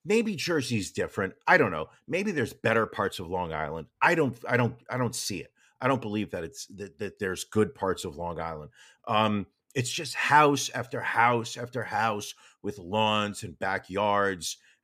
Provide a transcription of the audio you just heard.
maybe jersey's different i don't know maybe there's better parts of long island i don't i don't i don't see it i don't believe that it's that, that there's good parts of long island um it's just house after house after house with lawns and backyards